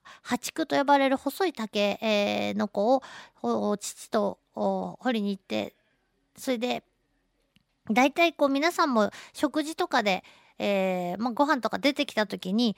破竹と呼ばれる細い竹、えー、の子を父と掘りに行ってそれで大体いい皆さんも食事とかで、えーまあ、ご飯とか出てきた時に